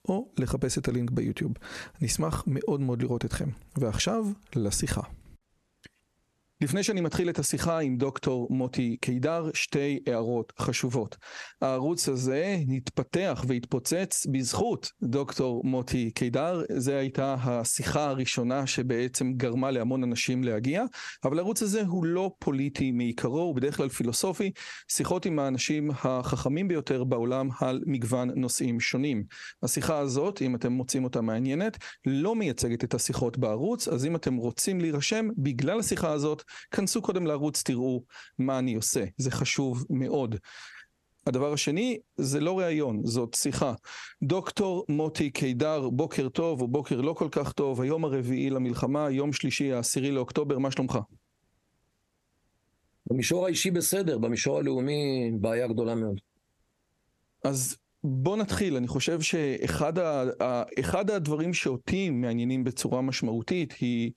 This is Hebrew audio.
או לחפש את הלינק ביוטיוב. נשמח מאוד מאוד לראות אתכם. ועכשיו לשיחה. לפני שאני מתחיל את השיחה עם דוקטור מוטי קידר, שתי הערות חשובות. הערוץ הזה התפתח והתפוצץ בזכות דוקטור מוטי קידר, זה הייתה השיחה הראשונה שבעצם גרמה להמון אנשים להגיע, אבל הערוץ הזה הוא לא פוליטי מעיקרו, הוא בדרך כלל פילוסופי, שיחות עם האנשים החכמים ביותר בעולם על מגוון נושאים שונים. השיחה הזאת, אם אתם מוצאים אותה מעניינת, לא מייצגת את השיחות בערוץ, אז אם אתם רוצים להירשם בגלל השיחה הזאת, כנסו קודם לערוץ, תראו מה אני עושה, זה חשוב מאוד. הדבר השני, זה לא ראיון, זאת שיחה. דוקטור מוטי קידר, בוקר טוב או בוקר לא כל כך טוב, היום הרביעי למלחמה, יום שלישי, העשירי לאוקטובר, מה שלומך? במישור האישי בסדר, במישור הלאומי בעיה גדולה מאוד. אז בוא נתחיל, אני חושב שאחד ה, ה, הדברים שאותי מעניינים בצורה משמעותית היא...